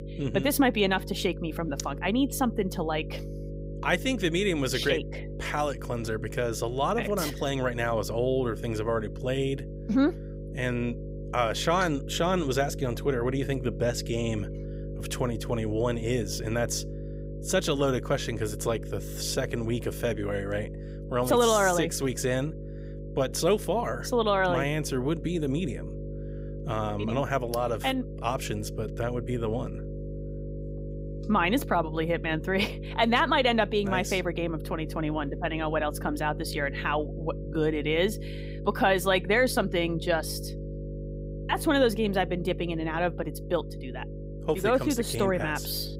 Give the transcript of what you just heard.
mm-hmm. but this might be enough to shake me from the funk i need something to like i think the medium was a shake. great palette cleanser because a lot right. of what i'm playing right now is old or things i've already played mm-hmm. and uh Sean Sean was asking on Twitter what do you think the best game of 2021 is and that's such a loaded question because it's like the th- second week of February, right? We're only 6 early. weeks in. But so far it's a little early. my answer would be The Medium. Um medium. I don't have a lot of and- options, but that would be the one. Mine is probably Hitman 3 and that might end up being nice. my favorite game of 2021 depending on what else comes out this year and how what good it is because like there's something just that's one of those games I've been dipping in and out of, but it's built to do that. Hopefully if you go it comes through the story pass.